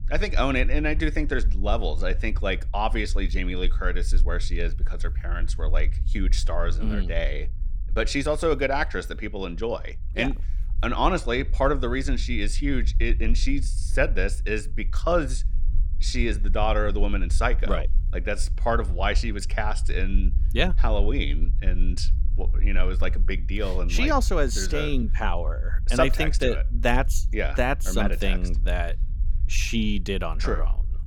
i think own it and i do think there's levels i think like obviously jamie lee curtis is where she is because her parents were like huge stars in mm. their day but she's also a good actress that people enjoy yeah. and and honestly part of the reason she is huge it, and she said this is because she is the daughter of the woman in psycho right like that's part of why she was cast in yeah. halloween and what well, you know it was like a big deal and she like, also has staying power and i think that that's yeah that's something metatext. that she did on True. her own